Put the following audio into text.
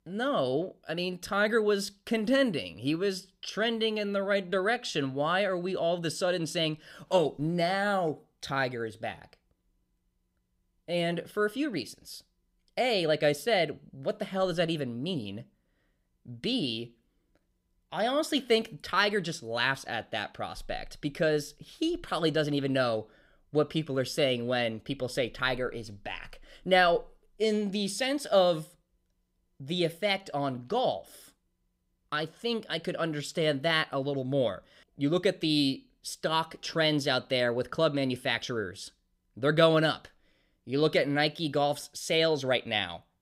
no, I mean Tiger was contending. He was trending in the right direction. Why are we all of a sudden saying, "Oh, now Tiger is back. And for a few reasons. A, like I said, what the hell does that even mean? B, I honestly think Tiger just laughs at that prospect because he probably doesn't even know what people are saying when people say Tiger is back. Now, in the sense of the effect on golf, I think I could understand that a little more. You look at the Stock trends out there with club manufacturers, they're going up. You look at Nike Golf's sales right now,